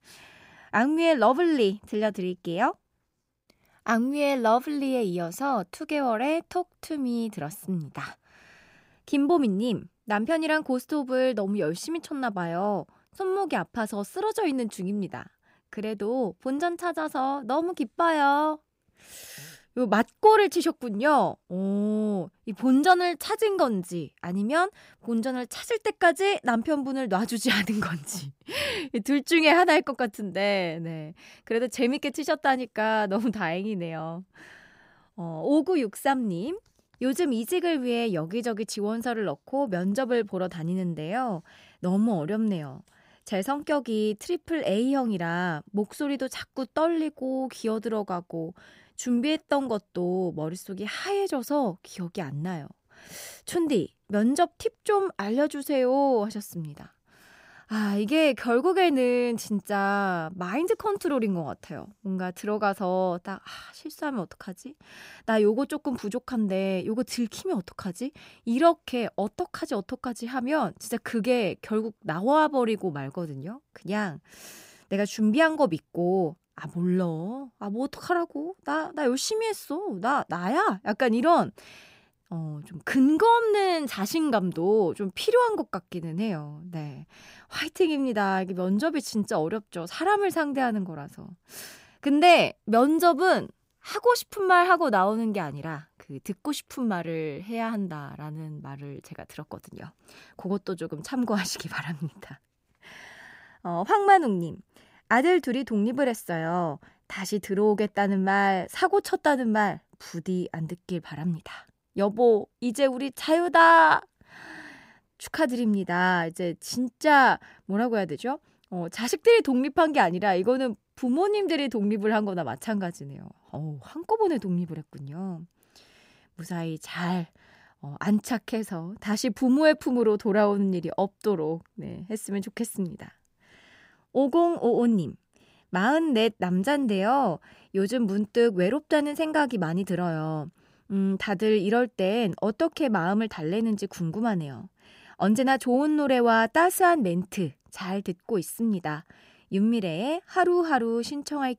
앙유의 러블리 들려 드릴게요 앙유의 러블리에 이어서 2개월의 톡투이 들었습니다 김보미님 남편이랑 고스톱을 너무 열심히 쳤나봐요 손목이 아파서 쓰러져 있는 중입니다 그래도 본전 찾아서 너무 기뻐요 맞골을 치셨군요 오. 이 본전을 찾은 건지 아니면 본전을 찾을 때까지 남편분을 놔주지 않은 건지. 둘 중에 하나일 것 같은데, 네. 그래도 재밌게 치셨다니까 너무 다행이네요. 어, 5963님, 요즘 이직을 위해 여기저기 지원서를 넣고 면접을 보러 다니는데요. 너무 어렵네요. 제 성격이 트 AAA형이라 목소리도 자꾸 떨리고 기어들어가고 준비했던 것도 머릿속이 하얘져서 기억이 안 나요. 촌디, 면접 팁좀 알려주세요. 하셨습니다. 아, 이게 결국에는 진짜 마인드 컨트롤인 것 같아요. 뭔가 들어가서 딱, 아, 실수하면 어떡하지? 나 요거 조금 부족한데 요거 들키면 어떡하지? 이렇게 어떡하지, 어떡하지 하면 진짜 그게 결국 나와버리고 말거든요. 그냥 내가 준비한 거 믿고 아, 몰라. 아, 뭐, 어떡하라고. 나, 나 열심히 했어. 나, 나야. 약간 이런, 어, 좀 근거 없는 자신감도 좀 필요한 것 같기는 해요. 네. 화이팅입니다. 이게 면접이 진짜 어렵죠. 사람을 상대하는 거라서. 근데 면접은 하고 싶은 말 하고 나오는 게 아니라 그 듣고 싶은 말을 해야 한다라는 말을 제가 들었거든요. 그것도 조금 참고하시기 바랍니다. 어, 황만웅님. 아들 둘이 독립을 했어요 다시 들어오겠다는 말 사고 쳤다는 말 부디 안 듣길 바랍니다 여보 이제 우리 자유다 축하드립니다 이제 진짜 뭐라고 해야 되죠 어~ 자식들이 독립한 게 아니라 이거는 부모님들이 독립을 한 거나 마찬가지네요 어~ 한꺼번에 독립을 했군요 무사히 잘 어~ 안착해서 다시 부모의 품으로 돌아오는 일이 없도록 네 했으면 좋겠습니다. 오공오오 님. 마흔넷 남자인데요. 요즘 문득 외롭다는 생각이 많이 들어요. 음, 다들 이럴 땐 어떻게 마음을 달래는지 궁금하네요. 언제나 좋은 노래와 따스한 멘트 잘 듣고 있습니다. 윤미래의 하루하루